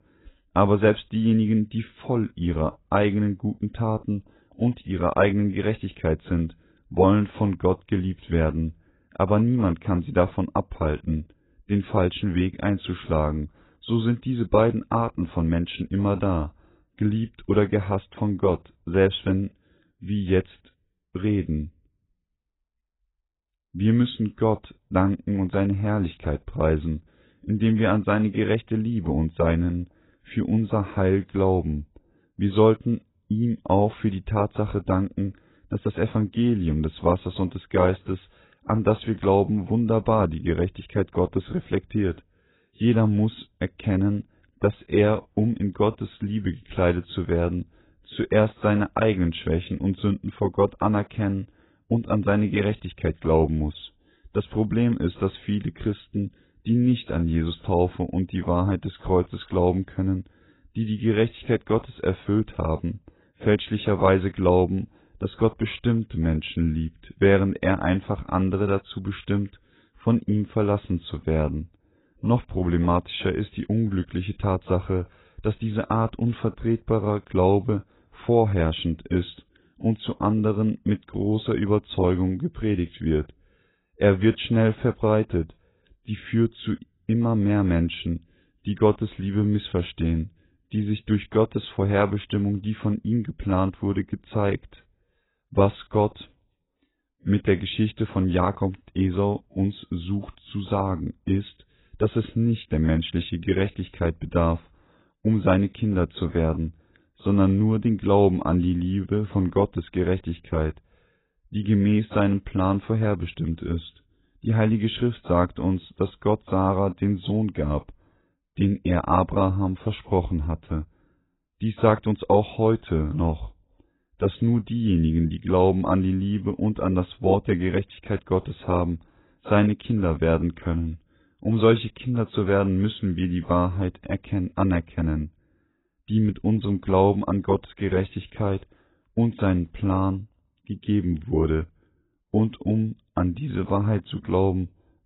Aber selbst diejenigen, die voll ihrer eigenen guten Taten und ihrer eigenen Gerechtigkeit sind, wollen von Gott geliebt werden, aber niemand kann sie davon abhalten, den falschen Weg einzuschlagen. So sind diese beiden Arten von Menschen immer da, geliebt oder gehasst von Gott, selbst wenn wie jetzt reden. Wir müssen Gott danken und seine Herrlichkeit preisen, indem wir an seine gerechte Liebe und seinen für unser Heil glauben. Wir sollten ihm auch für die Tatsache danken, dass das Evangelium des Wassers und des Geistes, an das wir glauben, wunderbar die Gerechtigkeit Gottes reflektiert. Jeder muss erkennen, dass er, um in Gottes Liebe gekleidet zu werden, zuerst seine eigenen Schwächen und Sünden vor Gott anerkennen, und an seine Gerechtigkeit glauben muss. Das Problem ist, dass viele Christen, die nicht an Jesus Taufe und die Wahrheit des Kreuzes glauben können, die die Gerechtigkeit Gottes erfüllt haben, fälschlicherweise glauben, dass Gott bestimmte Menschen liebt, während er einfach andere dazu bestimmt, von ihm verlassen zu werden. Noch problematischer ist die unglückliche Tatsache, dass diese Art unvertretbarer Glaube vorherrschend ist. Und zu anderen mit großer Überzeugung gepredigt wird. Er wird schnell verbreitet, die führt zu immer mehr Menschen, die Gottes Liebe missverstehen, die sich durch Gottes Vorherbestimmung, die von ihm geplant wurde, gezeigt. Was Gott mit der Geschichte von Jakob und Esau uns sucht zu sagen, ist, dass es nicht der menschliche Gerechtigkeit bedarf, um seine Kinder zu werden, sondern nur den Glauben an die Liebe von Gottes Gerechtigkeit, die gemäß seinem Plan vorherbestimmt ist. Die Heilige Schrift sagt uns, dass Gott Sarah den Sohn gab, den er Abraham versprochen hatte. Dies sagt uns auch heute noch, dass nur diejenigen, die Glauben an die Liebe und an das Wort der Gerechtigkeit Gottes haben, seine Kinder werden können. Um solche Kinder zu werden, müssen wir die Wahrheit erken- anerkennen die mit unserem Glauben an Gottes Gerechtigkeit und seinen Plan gegeben wurde. Und um an diese Wahrheit zu glauben,